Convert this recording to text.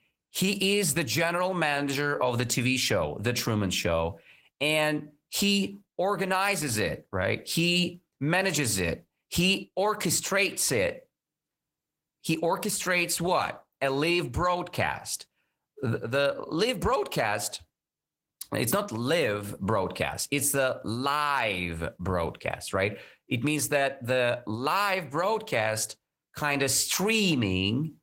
He is the general manager of the TV show, The Truman Show, and he organizes it, right? He manages it. He orchestrates it. He orchestrates what? A live broadcast. The live broadcast. It's not live broadcast, it's the live broadcast, right? It means that the live broadcast kind of streaming